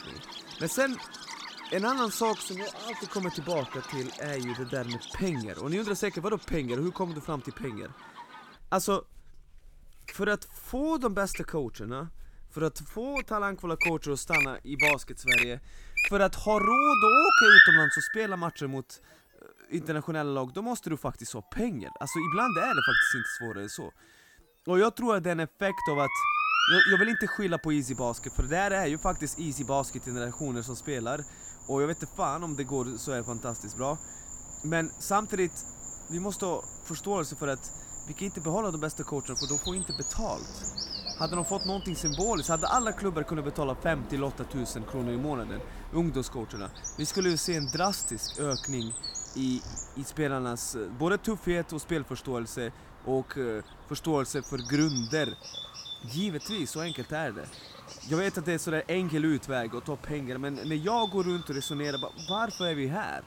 Men sen, en annan sak som jag alltid kommer tillbaka till är ju det där med pengar Och ni undrar säkert, vad då pengar? Hur kommer du fram till pengar? Alltså, för att få de bästa coacherna för att få talangfulla coacher att stanna i basket-Sverige. för att ha råd att åka utomlands och spela matcher mot internationella lag, då måste du faktiskt ha pengar, alltså ibland är det faktiskt inte svårare än så. Och jag tror att det är en effekt av att, jag, jag vill inte skylla på Easy Basket. för det där är ju faktiskt Easy basket generationer som spelar, och jag vet inte fan om det går så är det fantastiskt bra. Men samtidigt, vi måste ha förståelse för att vi kan inte behålla de bästa coacherna, för då får inte betalt. Hade de fått någonting symboliskt, hade alla klubbar kunnat betala 50 8 tusen kronor i månaden, Ungdomskorterna. Vi skulle ju se en drastisk ökning i, i spelarnas både tuffhet och spelförståelse och uh, förståelse för grunder. Givetvis, så enkelt är det. Jag vet att det är så enkel utväg att ta pengar, men när jag går runt och resonerar, bara, varför är vi här?